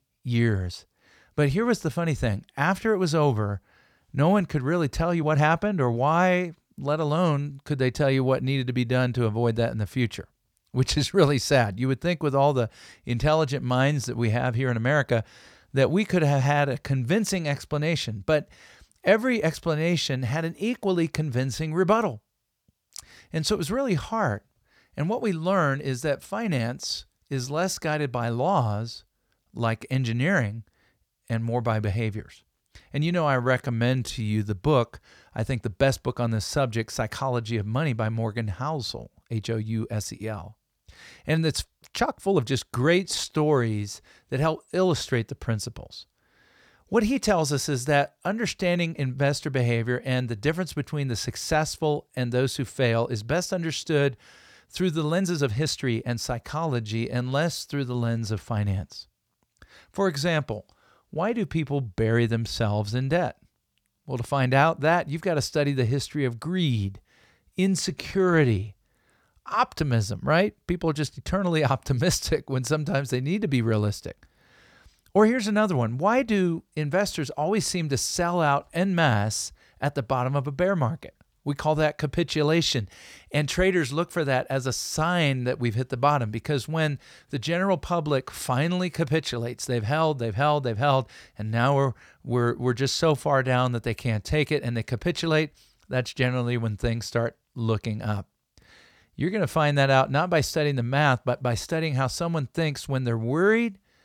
years. But here was the funny thing. After it was over, no one could really tell you what happened or why, let alone could they tell you what needed to be done to avoid that in the future, which is really sad. You would think, with all the intelligent minds that we have here in America, that we could have had a convincing explanation. But every explanation had an equally convincing rebuttal. And so it was really hard. And what we learn is that finance is less guided by laws like engineering and more by behaviors. And you know, I recommend to you the book, I think the best book on this subject, Psychology of Money by Morgan Housel, H O U S E L. And it's chock full of just great stories that help illustrate the principles. What he tells us is that understanding investor behavior and the difference between the successful and those who fail is best understood. Through the lenses of history and psychology, and less through the lens of finance. For example, why do people bury themselves in debt? Well, to find out that, you've got to study the history of greed, insecurity, optimism, right? People are just eternally optimistic when sometimes they need to be realistic. Or here's another one why do investors always seem to sell out en masse at the bottom of a bear market? We call that capitulation. And traders look for that as a sign that we've hit the bottom because when the general public finally capitulates, they've held, they've held, they've held, and now we're, we're, we're just so far down that they can't take it and they capitulate. That's generally when things start looking up. You're going to find that out not by studying the math, but by studying how someone thinks when they're worried